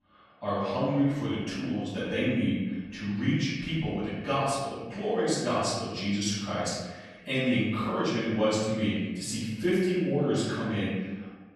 are hungry for the tools that they need to reach people with the gospel, the glorious gospel of Jesus Christ. And the encouragement it was to me to see 50 orders come in